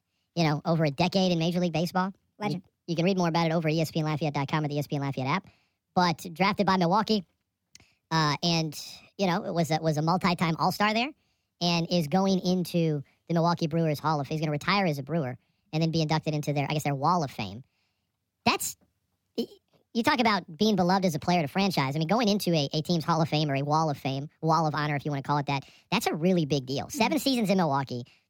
you know over a decade in major league baseball. Legend. You, you can read more about it over at ESPN Lafayette.com or the ESPN Lafayette app. But drafted by Milwaukee uh and you know was a, was a multi-time All-star there and is going into the Milwaukee Brewers Hall of Fame. He's going to retire as a brewer and then be inducted into their, I guess their wall of fame. That's you talk about being beloved as a player, to franchise. I mean, going into a a team's Hall of Fame or a Wall of Fame, Wall of Honor, if you want to call it that, that's a really big deal. Mm-hmm. Seven seasons in Milwaukee,